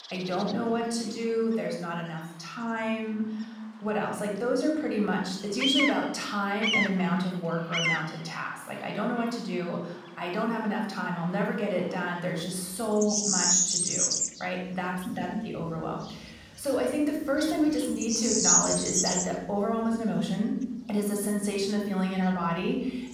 i don't know what to do there's not enough time what else like those are pretty much it's usually about time and amount of work or amount of tasks like i don't know what to do i don't have enough time i'll never get it done there's just so much to do right that's that's the overwhelm so i think the first thing we just need to acknowledge is that the overwhelm is an emotion it is a sensation of feeling in our body